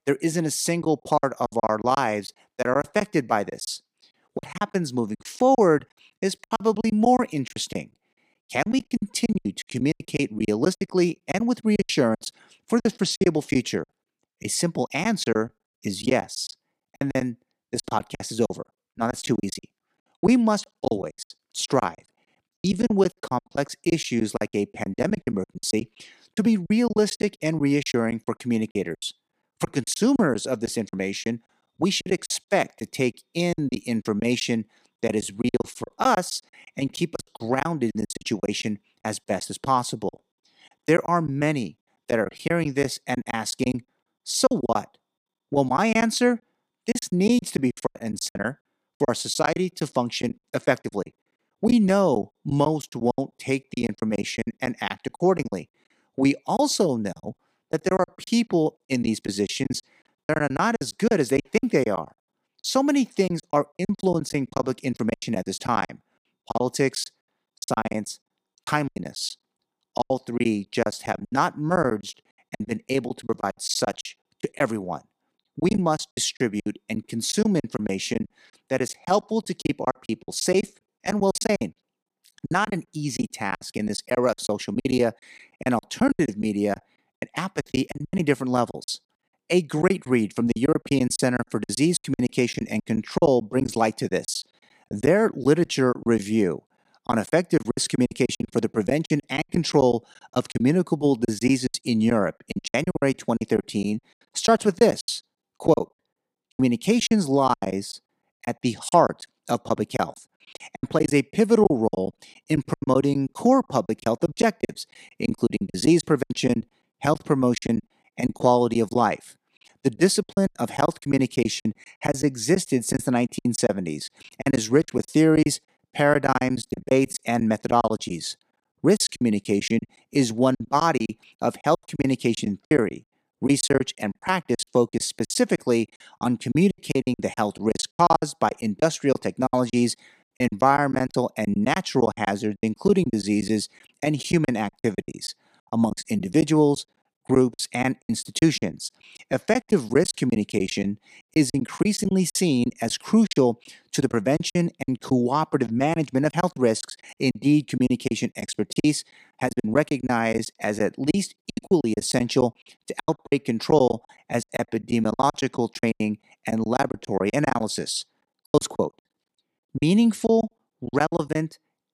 there isn't a single part of our lives that are affected by this. What happens moving forward is probably more interesting. Can we continue to communicate realistically and with reassurance for the foreseeable future? A simple answer is yes. And then this podcast is over. Now that's too easy. We must always strive, even with complex issues like a pandemic emergency, to be realistic and reassuring for communicators. For consumers of this information, we should expect to take in the information that is real for us and keep us grounded in the situation as best as possible. There are many that are hearing this and asking, So what? Well, my answer this needs to be front and center. For our society to function effectively, we know most won't take the information and act accordingly. We also know that there are people in these positions that are not as good as they think they are. So many things are influencing public information at this time politics, science, timeliness. All three just have not merged and been able to provide such to everyone. We must distribute and consume information that is helpful to keep our people safe and well sane. Not an easy task in this era of social media and alternative media and apathy at many different levels. A great read from the European Center for Disease Communication and Control brings light to this. Their literature review on effective risk communication for the prevention and control of communicable diseases in Europe in January 2013 starts with this. Quote, communications lies at the heart of public health and plays a pivotal role in promoting core public health objectives, including disease prevention, health promotion, and quality of life. The discipline of health communication has existed since the 1970s and is rich with theories, paradigms, debates, and methodologies. Risk communication is one body of health communication theory. Research and practice focus specifically on communicating the health risks caused by industrial technologies, environmental and natural hazards, including diseases and human activities, amongst individuals, groups, and institutions. Effective risk communication is increasingly seen as crucial to the prevention and cooperative management of health risks, indeed, communication expertise has been recognized as at least equally essential to outbreak control as epidemiological training and laboratory analysis. close quote. meaningful, relevant,